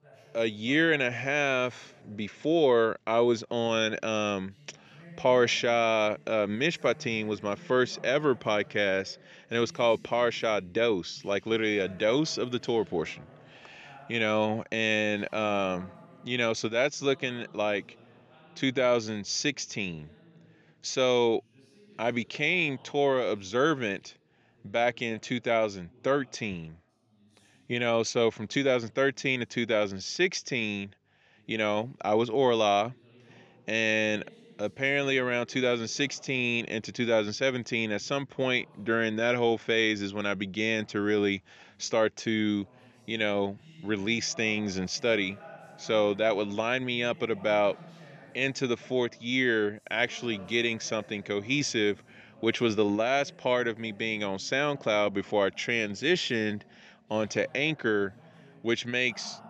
a year and a half before, I was on um, Parsha uh, Mishpatim was my first ever podcast, and it was called Parsha Dose, like literally a dose of the Torah portion, you know. And um you know, so that's looking like 2016. So I became Torah observant back in 2013 you know so from 2013 to 2016 you know i was orla and apparently around 2016 into 2017 at some point during that whole phase is when i began to really start to you know release things and study so that would line me up at about into the fourth year actually getting something cohesive which was the last part of me being on SoundCloud before i transitioned Onto anchor, which makes